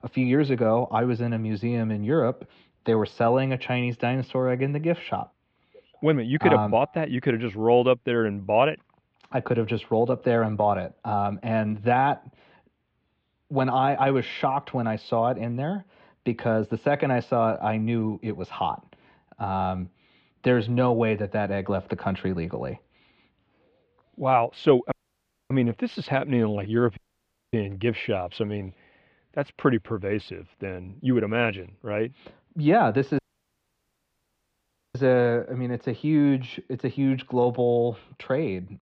A few years ago, I was in a museum in Europe. They were selling a Chinese dinosaur egg in the gift shop. Wait a minute! You could have um, bought that. You could have just rolled up there and bought it. I could have just rolled up there and bought it, um, and that when I I was shocked when I saw it in there because the second I saw it, I knew it was hot. Um, there's no way that that egg left the country legally. Wow. So I mean, if this is happening in like European gift shops, I mean, that's pretty pervasive than you would imagine, right? Yeah. This is a. I mean, it's a huge. It's a huge global trade,